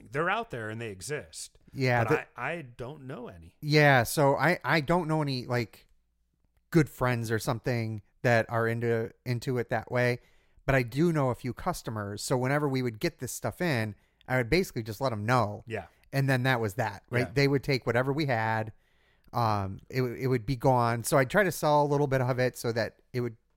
They're out there and they exist. Yeah. But the, I, I don't know any. Yeah. So I, I don't know any like good friends or something that are into into it that way. But I do know a few customers. So whenever we would get this stuff in, I would basically just let them know. Yeah. And then that was that, right? Yeah. They would take whatever we had. Um, it, it would be gone. So I'd try to sell a little bit of it so that it would